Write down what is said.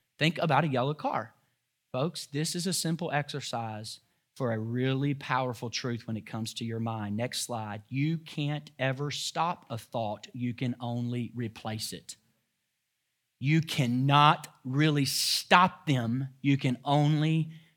Think about a yellow car. Folks, this is a simple exercise for a really powerful truth when it comes to your mind. Next slide. You can't ever stop a thought, you can only replace it. You cannot really stop them, you can only